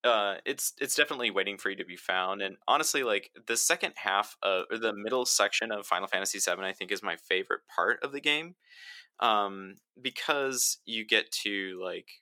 uh, it's it's definitely waiting for you to be found, and honestly, like the second half of or the middle section of Final Fantasy VII, I think is my favorite part of the game, um, because you get to like